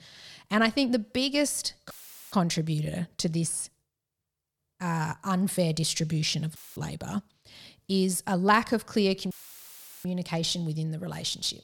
And I think the biggest contributor to this uh, unfair distribution of labour is a lack of clear communication within the